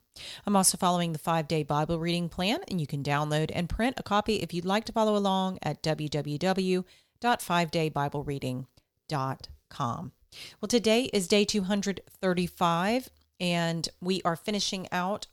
I'm also following the 5-day Bible reading plan and you can download and print a copy if you'd like to follow along at www5 well, today is day 235, and we are finishing out